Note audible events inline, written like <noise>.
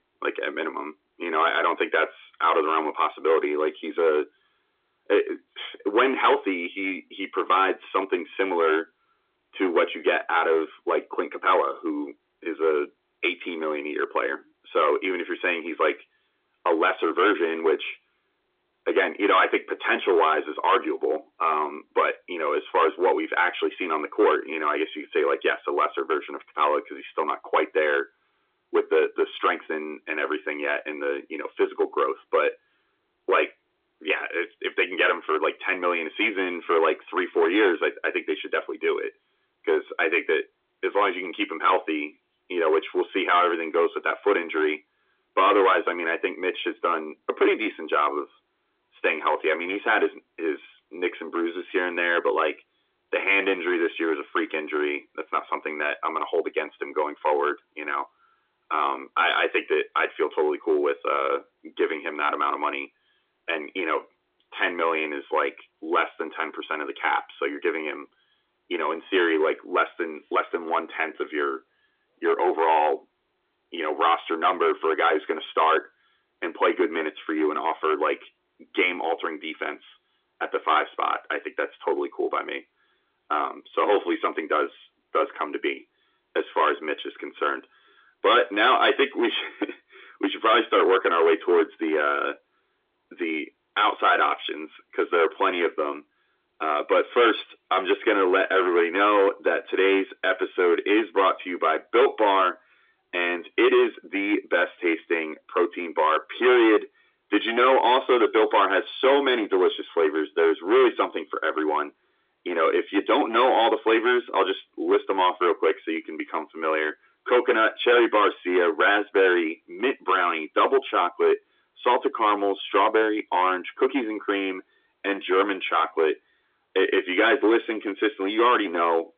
like, at minimum. You know, I, I don't think that's out of the realm of possibility. Like he's a, it, when healthy, he he provides something similar to what you get out of like Clint Capella, who is a eighteen million a year player. So even if you're saying he's like a lesser version, which again, you know, I think potential wise is arguable. Um, but you know, as far as what we've actually seen on the court, you know, I guess you could say like yes, a lesser version of Capella because he's still not quite there with the, the strength and, and everything yet and the you know physical growth. But like, yeah, if, if they can get him for like ten million a season for like three, four years, I I think they should definitely do it. Cause I think that as long as you can keep him healthy, you know, which we'll see how everything goes with that foot injury. But otherwise, I mean, I think Mitch has done a pretty decent job of staying healthy. I mean, he's had his his nicks and bruises here and there, but like the hand injury this year is a freak injury. That's not something that I'm gonna hold against him going forward, you know. Um, I, I think that I'd feel totally cool with uh, giving him that amount of money, and you know, ten million is like less than ten percent of the cap. So you are giving him, you know, in theory, like less than less than one tenth of your your overall you know roster number for a guy who's going to start and play good minutes for you and offer like game altering defense at the five spot. I think that's totally cool by me. Um, so hopefully, something does does come to be as far as Mitch is concerned. But now I think we should, <laughs> we should probably start working our way towards the, uh, the outside options because there are plenty of them. Uh, but first, I'm just going to let everybody know that today's episode is brought to you by Built Bar, and it is the best tasting protein bar, period. Did you know also that Built Bar has so many delicious flavors? There is really something for everyone. You know, if you don't know all the flavors, I'll just list them off real quick so you can become familiar. Coconut, cherry, Barcia, raspberry, mint brownie, double chocolate, salted caramel, strawberry, orange, cookies and cream, and German chocolate. If you guys listen consistently, you already know